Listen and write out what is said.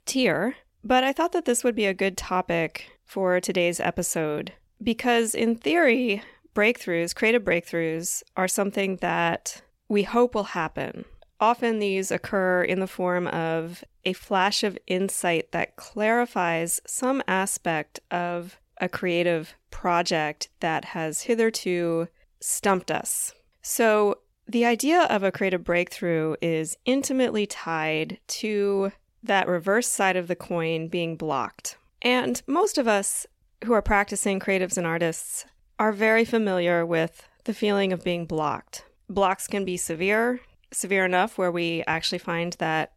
tier. But I thought that this would be a good topic for today's episode because, in theory, breakthroughs, creative breakthroughs, are something that we hope will happen. Often these occur in the form of a flash of insight that clarifies some aspect of a creative project that has hitherto stumped us. So the idea of a creative breakthrough is intimately tied to that reverse side of the coin being blocked. And most of us who are practicing creatives and artists are very familiar with the feeling of being blocked. Blocks can be severe, severe enough where we actually find that